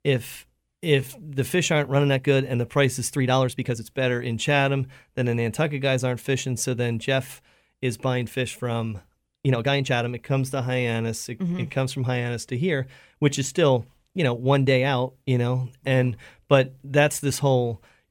If, if the fish aren't running that good and the price is three dollars because it's better in Chatham, than the Nantucket guys aren't fishing, so then Jeff is buying fish from you know a guy in chatham it comes to hyannis it, mm-hmm. it comes from hyannis to here which is still you know one day out you know and but that's this whole